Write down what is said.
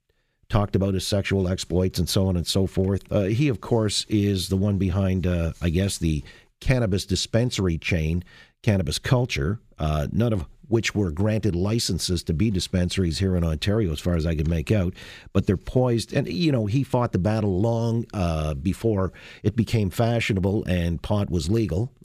talked about his sexual exploits and so on and so forth. Uh, he, of course, is the one behind, uh, I guess, the cannabis dispensary chain, Cannabis Culture, uh, none of which were granted licenses to be dispensaries here in Ontario, as far as I could make out. But they're poised. And, you know, he fought the battle long uh, before it became fashionable and pot was legal,